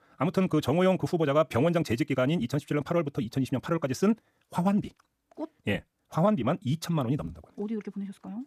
아무튼 그정호영그 후보자가 병원장 재직 기간인 2017년 8월부터 2020년 8월까지 쓴 화환비. 꽃? 예. 화환비만 2천만 원이 넘는다고요. 어디에 이렇게